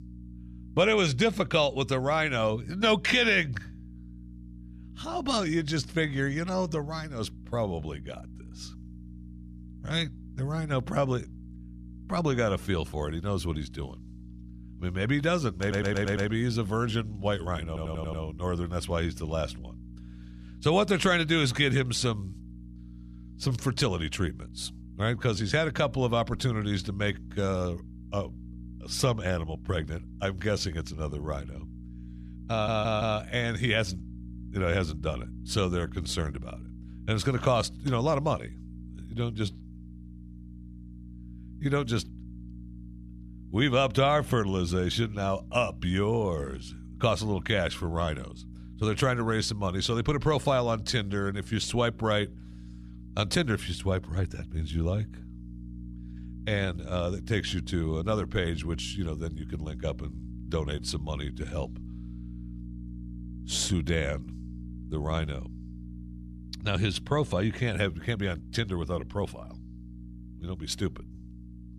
but it was difficult with the rhino no kidding how about you just figure you know the rhino's probably got this right the rhino probably probably got a feel for it he knows what he's doing i mean maybe he doesn't maybe he's a virgin white rhino northern that's why he's the last one so what they're trying to do is get him some some fertility treatments Right, because he's had a couple of opportunities to make uh, a, some animal pregnant. I'm guessing it's another rhino, uh, and he hasn't, you know, he hasn't done it. So they're concerned about it, and it's going to cost, you know, a lot of money. You don't just, you don't just. We've upped our fertilization now. Up yours it costs a little cash for rhinos, so they're trying to raise some money. So they put a profile on Tinder, and if you swipe right on Tinder, if you swipe right, that means you like. And uh, that takes you to another page, which you know then you can link up and donate some money to help Sudan, the rhino. Now his profile you can't have you can't be on Tinder without a profile. We don't be stupid.